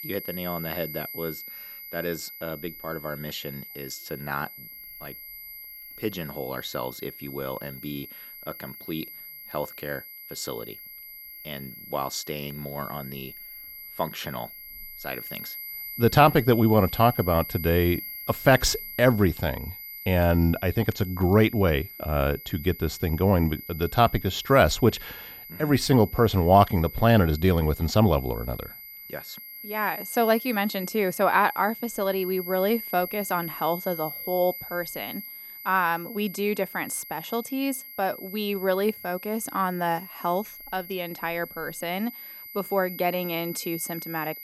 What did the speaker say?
you hit the nail on the head. That was that is a big part of our mission is to not like pigeonhole ourselves, if you will, and be a complete healthcare facility. And while staying more on the functional side of things the topic that we want to talk about today affects everything and i think it's a great way uh, to get this thing going the topic is stress which mm-hmm. every single person walking the planet is dealing with in some level or another yes yeah so like you mentioned too so at our facility we really focus on health of the whole person um, we do different specialties, but we really focus on the health of the entire person before getting into symptomatic